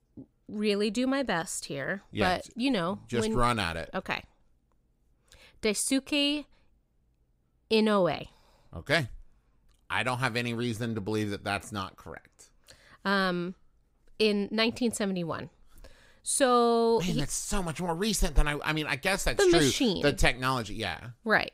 really do my best here, yeah, but you know, just when, run at it. Okay. Daisuke Inoue. Okay. I don't have any reason to believe that that's not correct. Um, in 1971. So Man, he, that's so much more recent than I. I mean, I guess that's the true. machine, the technology. Yeah,